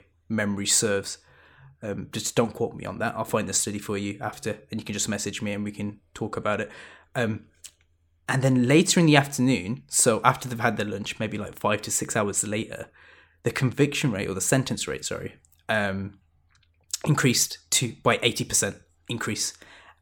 memory serves um just don't quote me on that i'll find the study for you after and you can just message me and we can talk about it um, and then later in the afternoon so after they've had their lunch maybe like five to six hours later the conviction rate or the sentence rate sorry um, increased to by 80% increase